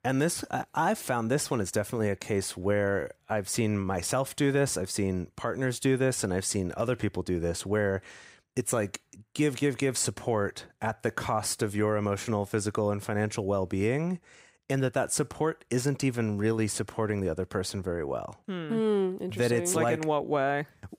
And this, I've found this one is definitely a case where I've seen myself do this. I've seen partners do this, and I've seen other people do this, where it's like give, give, give support at the cost of your emotional, physical, and financial well being and that that support isn't even really supporting the other person very well. Hmm. Mm, interesting. That it's like, like in what way?